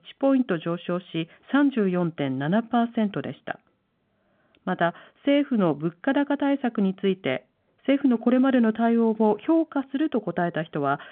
ポイント上昇し34.7%でしたまた政府の物価高対策について政府のこれまでの対応を評価すると答えた人は